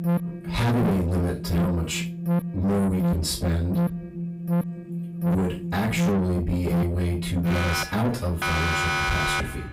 having a limit to how much more we can spend would actually be a way to get us out of financial catastrophe.